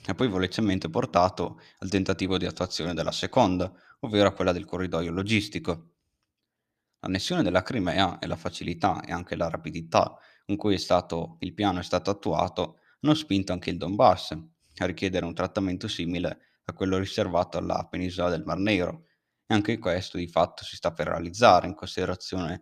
ha poi velocemente portato al tentativo di attuazione della seconda, ovvero a quella del corridoio logistico. L'annessione della Crimea e la facilità e anche la rapidità con cui è stato, il piano è stato attuato hanno spinto anche il Donbass, a richiedere un trattamento simile a quello riservato alla penisola del Mar Nero, e anche questo di fatto si sta per realizzare in considerazione